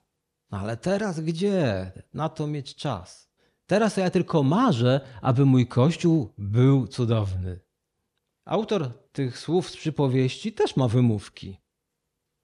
No ale teraz gdzie na to mieć czas? Teraz to ja tylko marzę, aby mój Kościół był cudowny. Autor tych słów z przypowieści też ma wymówki.